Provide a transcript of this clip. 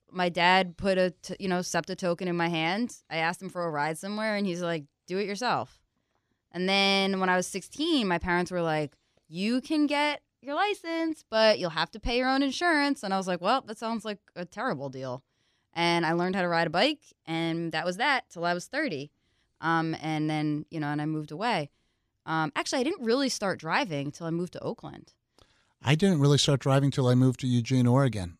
my dad put a, t- you know, SEPTA token in my hand. I asked him for a ride somewhere and he's like, "Do it yourself." And then when I was 16, my parents were like, "You can get your license, but you'll have to pay your own insurance." And I was like, "Well, that sounds like a terrible deal." And I learned how to ride a bike, and that was that till I was thirty, um, and then you know, and I moved away. Um, actually, I didn't really start driving till I moved to Oakland. I didn't really start driving till I moved to Eugene, Oregon.